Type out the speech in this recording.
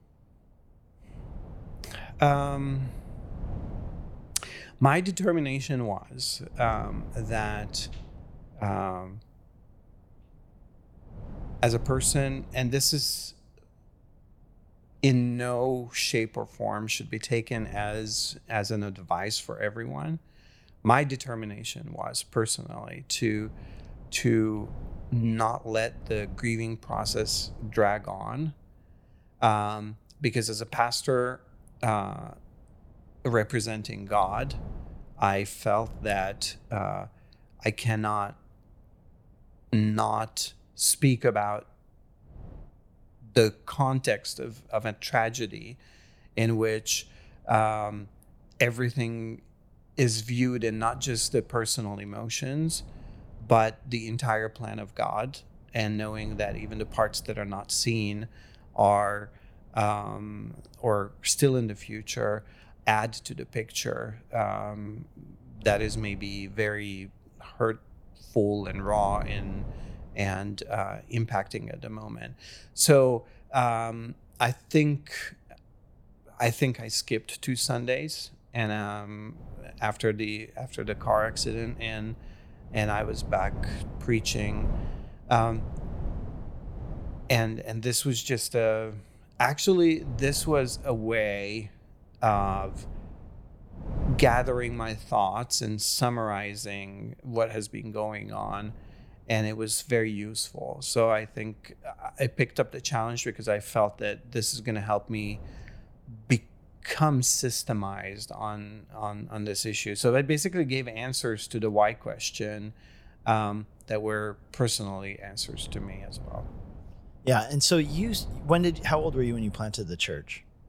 My determination was um, that, um, as a person, and this is in no shape or form should be taken as as an advice for everyone. My determination was personally to to not let the grieving process drag on, um, because as a pastor. uh, representing god i felt that uh, i cannot not speak about the context of, of a tragedy in which um, everything is viewed and not just the personal emotions but the entire plan of god and knowing that even the parts that are not seen are um, or still in the future add to the picture um, that is maybe very hurtful and raw in, and and uh, impacting at the moment so um, i think i think i skipped two sundays and um, after the after the car accident and and i was back preaching um and and this was just a actually this was a way of gathering my thoughts and summarizing what has been going on, and it was very useful. So I think I picked up the challenge because I felt that this is going to help me become systemized on on on this issue. So I basically gave answers to the why question um, that were personally answers to me as well. Yeah, and so you, when did how old were you when you planted the church?